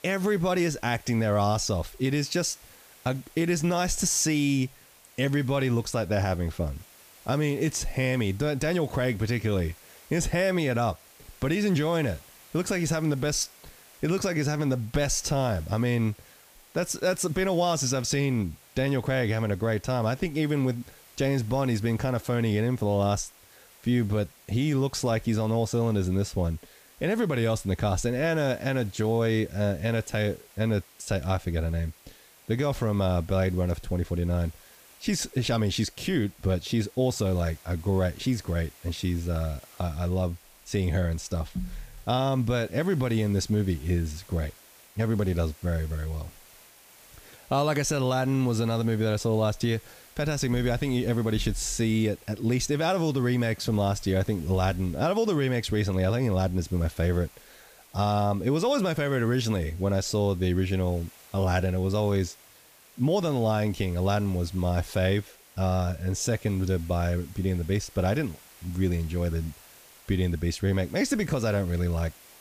everybody is acting their ass off it is just a, it is nice to see everybody looks like they're having fun i mean it's hammy daniel craig particularly is hammy it up but he's enjoying it it looks like he's having the best it looks like he's having the best time i mean that's that's been a while since I've seen Daniel Craig having a great time. I think even with James Bond, he's been kind of phony it in him for the last few. But he looks like he's on all cylinders in this one, and everybody else in the cast, and Anna, Anna Joy uh, Anna T- Anna say T- I forget her name, the girl from uh, Blade Runner twenty forty nine. She's I mean she's cute, but she's also like a great. She's great, and she's uh, I-, I love seeing her and stuff. Um, but everybody in this movie is great. Everybody does very very well. Uh, like I said, Aladdin was another movie that I saw last year. Fantastic movie. I think you, everybody should see it at least. If out of all the remakes from last year, I think Aladdin. Out of all the remakes recently, I think Aladdin has been my favorite. Um, it was always my favorite originally when I saw the original Aladdin. It was always more than the Lion King. Aladdin was my fave, uh, and seconded by Beauty and the Beast. But I didn't really enjoy the Beauty and the Beast remake. Mostly because I don't really like